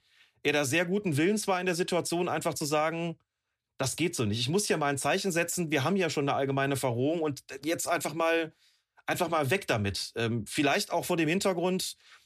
Er da sehr guten Willens war in der Situation, einfach zu sagen, das geht so nicht. Ich muss hier mal ein Zeichen setzen, wir haben ja schon eine allgemeine Verrohung und jetzt einfach mal, einfach mal weg damit. Vielleicht auch vor dem Hintergrund,